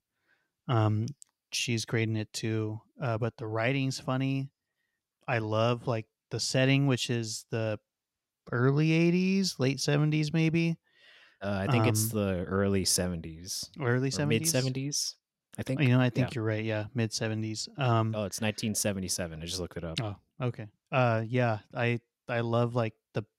Um she's great in it too. Uh but the writing's funny. I love like the setting which is the Early eighties, late seventies, maybe. Uh, I think um, it's the early seventies. Early seventies, mid seventies. I think I, you know. I think yeah. you're right. Yeah, mid seventies. Um, Oh, it's 1977. I just looked it up. Oh, okay. Uh, Yeah, I I love like the